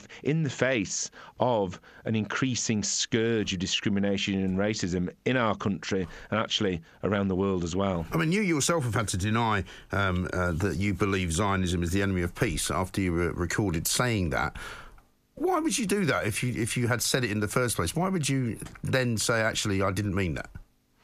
in the face of. An increasing scourge of discrimination and racism in our country and actually around the world as well. I mean, you yourself have had to deny um, uh, that you believe Zionism is the enemy of peace after you were recorded saying that. Why would you do that if you, if you had said it in the first place? Why would you then say, actually, I didn't mean that?